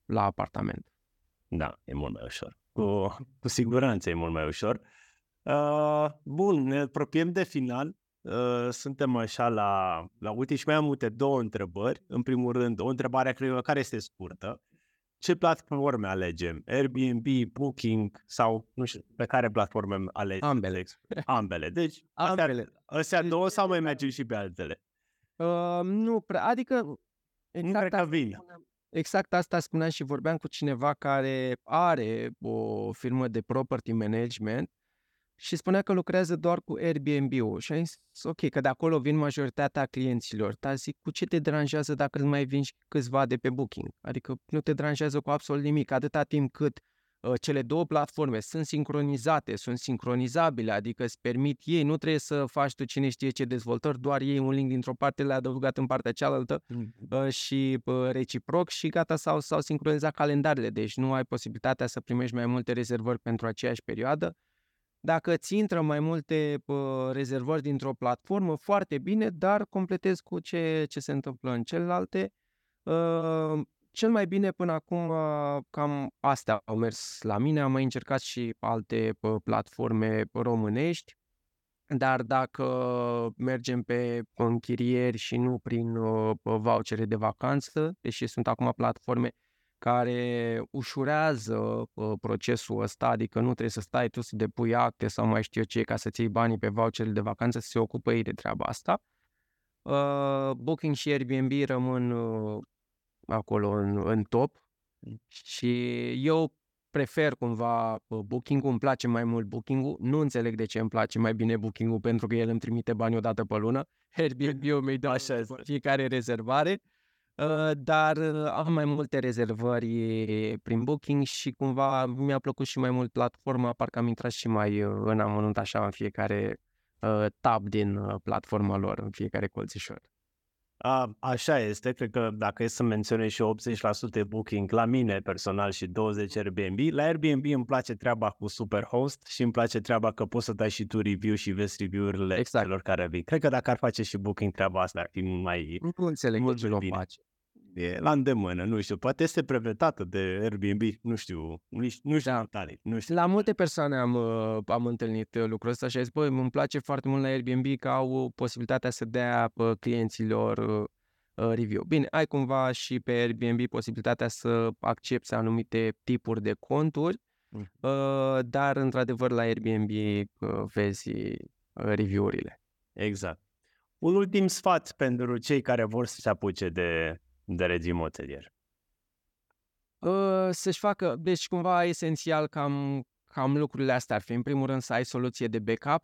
la apartament. Da, e mult mai ușor. Cu, cu siguranță e mult mai ușor. Bun, ne apropiem de final. Suntem așa la, la uite și mai multe două întrebări. În primul rând, o întrebare cred, care este scurtă. Ce platforme alegem? Airbnb, Booking sau nu știu, pe care platforme alegem? Ambele. Ambele. Deci, Ambele. astea, astea două sau mai mergem și pe altele? Uh, nu, prea. adică, exact, nu asta ca vin. exact asta spuneam și vorbeam cu cineva care are o firmă de property management, și spunea că lucrează doar cu Airbnb-ul și a zis, ok, că de acolo vin majoritatea clienților dar zic, cu ce te deranjează dacă îți mai vin și câțiva de pe booking? adică nu te deranjează cu absolut nimic atâta timp cât uh, cele două platforme sunt sincronizate sunt sincronizabile, adică îți permit ei nu trebuie să faci tu cine știe ce dezvoltări doar ei un link dintr-o parte, le a adăugat în partea cealaltă uh, și uh, reciproc și gata, s-au, s-au sincronizat calendarele deci nu ai posibilitatea să primești mai multe rezervări pentru aceeași perioadă dacă ți intră mai multe rezervări dintr-o platformă, foarte bine, dar completezi cu ce, ce se întâmplă în celelalte. Cel mai bine până acum, cam astea au mers la mine. Am mai încercat și alte platforme românești, dar dacă mergem pe închirieri și nu prin vouchere de vacanță, deși sunt acum platforme care ușurează uh, procesul ăsta, adică nu trebuie să stai tu să depui acte sau mai știu eu ce, ca să-ți iei banii pe voucherul de vacanță, să se ocupă ei de treaba asta. Uh, booking și Airbnb rămân uh, acolo în, în top și eu prefer cumva uh, Booking-ul, îmi place mai mult Booking-ul, nu înțeleg de ce îmi place mai bine Booking-ul pentru că el îmi trimite bani odată pe lună. Airbnb-ul mi-a dă așa fiecare rezervare. Uh, dar uh, am mai multe rezervări prin booking și cumva mi-a plăcut și mai mult platforma, parcă am intrat și mai uh, în amănunt așa în fiecare uh, tab din platforma lor în fiecare colțișor uh, Așa este, cred că dacă e să menționez și 80% booking la mine personal și 20% Airbnb la Airbnb îmi place treaba cu Superhost și îmi place treaba că poți să dai și tu review și vezi review-urile exact. celor care vin Cred că dacă ar face și booking treaba asta ar fi mai nu înțeleg mult nu e la îndemână, nu știu, poate este prevetată de Airbnb, nu știu, nu știu, nu știu, da. nu știu. La multe persoane am, am întâlnit lucrul ăsta și ai îmi place foarte mult la Airbnb că au posibilitatea să dea clienților review. Bine, ai cumva și pe Airbnb posibilitatea să accepti anumite tipuri de conturi, mm-hmm. dar într-adevăr la Airbnb vezi review-urile. Exact. Un ultim sfat pentru cei care vor să se apuce de de moțelier. oțelier. Uh, să-și facă, deci cumva esențial cam, cam lucrurile astea ar fi, în primul rând să ai soluție de backup